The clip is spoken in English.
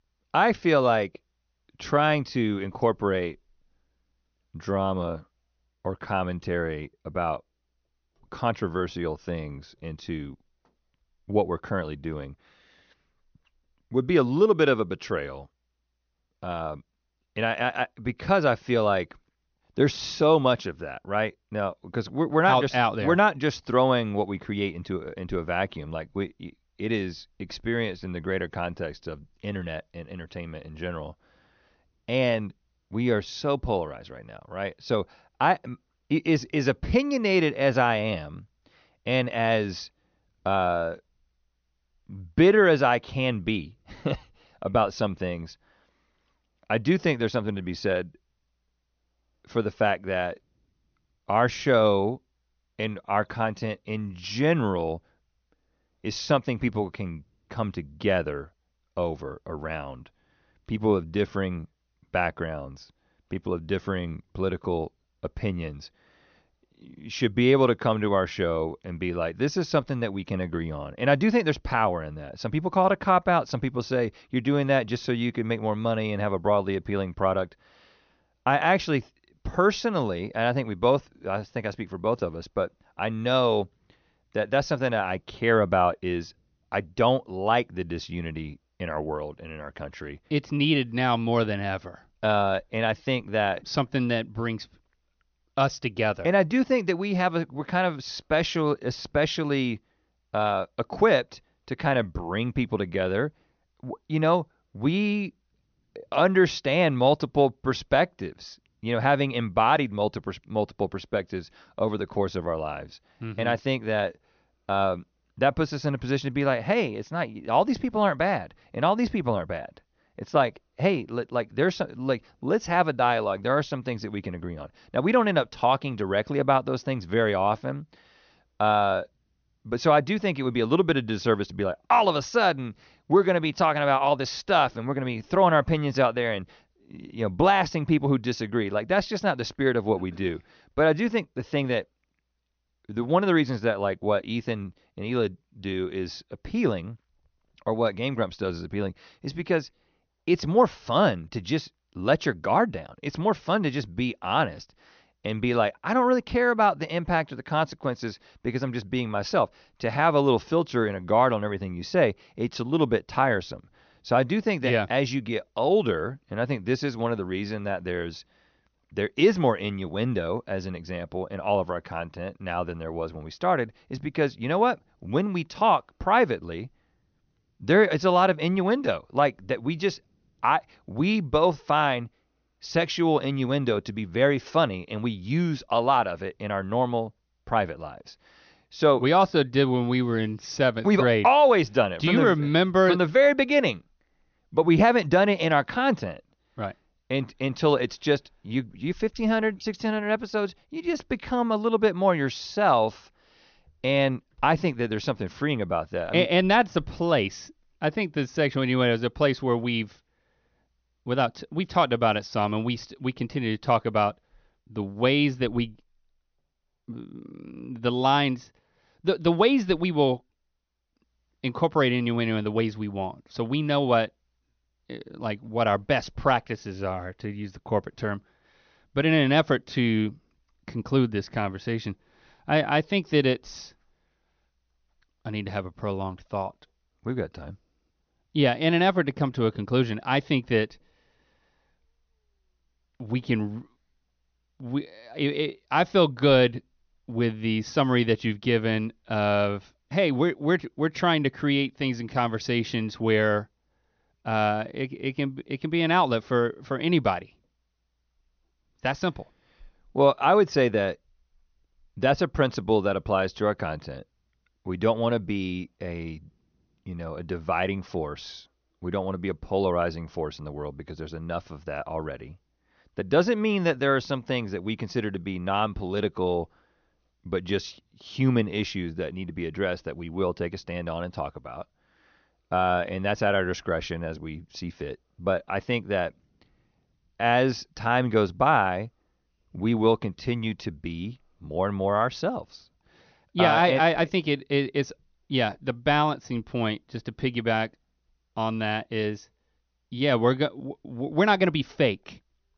I feel like trying to incorporate drama or commentary about controversial things into what we're currently doing would be a little bit of a betrayal, um, and I, I, I because I feel like. There's so much of that, right No, because we're, we're not out, just out there. we're not just throwing what we create into a, into a vacuum. Like we, it is experienced in the greater context of internet and entertainment in general, and we are so polarized right now, right? So I is as opinionated as I am, and as uh, bitter as I can be about some things, I do think there's something to be said. For the fact that our show and our content in general is something people can come together over around people of differing backgrounds, people of differing political opinions should be able to come to our show and be like, This is something that we can agree on. And I do think there's power in that. Some people call it a cop out, some people say you're doing that just so you can make more money and have a broadly appealing product. I actually. Th- Personally, and I think we both, I think I speak for both of us, but I know that that's something that I care about is I don't like the disunity in our world and in our country. It's needed now more than ever. Uh, and I think that something that brings us together. And I do think that we have a, we're kind of special, especially uh, equipped to kind of bring people together. You know, we understand multiple perspectives. You know, having embodied multiple multiple perspectives over the course of our lives, mm-hmm. and I think that um, that puts us in a position to be like, "Hey, it's not all these people aren't bad, and all these people aren't bad." It's like, "Hey, le- like there's some, like let's have a dialogue. There are some things that we can agree on." Now, we don't end up talking directly about those things very often, uh, but so I do think it would be a little bit of disservice to be like, "All of a sudden, we're going to be talking about all this stuff, and we're going to be throwing our opinions out there and." You know, blasting people who disagree. Like, that's just not the spirit of what we do. But I do think the thing that, the, one of the reasons that, like, what Ethan and Ela do is appealing, or what Game Grumps does is appealing, is because it's more fun to just let your guard down. It's more fun to just be honest and be like, I don't really care about the impact or the consequences because I'm just being myself. To have a little filter and a guard on everything you say, it's a little bit tiresome. So I do think that yeah. as you get older, and I think this is one of the reason that there's, there is more innuendo, as an example, in all of our content now than there was when we started, is because, you know what, when we talk privately, there is a lot of innuendo, like that we just, I, we both find sexual innuendo to be very funny and we use a lot of it in our normal private lives. So. We also did when we were in seventh we've grade. We've always done it. Do you the, remember? From the very beginning. But we haven't done it in our content. Right. In, until it's just, you, you 1,500, 1,600 episodes, you just become a little bit more yourself and I think that there's something freeing about that. And, mean, and that's a place, I think the sexual innuendo is a place where we've, without we've talked about it some and we we continue to talk about the ways that we, the lines, the, the ways that we will incorporate innuendo in the ways we want, so we know what, like what our best practices are to use the corporate term, but in an effort to conclude this conversation, I, I think that it's. I need to have a prolonged thought. We've got time. Yeah, in an effort to come to a conclusion, I think that we can. We it, it, I feel good with the summary that you've given of hey we're we're we're trying to create things in conversations where. Uh, it it can it can be an outlet for for anybody. That's simple. Well, I would say that that's a principle that applies to our content. We don't want to be a you know a dividing force. We don't want to be a polarizing force in the world because there's enough of that already. That doesn't mean that there are some things that we consider to be non political, but just human issues that need to be addressed that we will take a stand on and talk about. Uh, and that's at our discretion as we see fit. But I think that as time goes by, we will continue to be more and more ourselves. Yeah, uh, I, I, I think it, it, it's yeah. The balancing point, just to piggyback on that, is yeah. We're go, we're not going to be fake.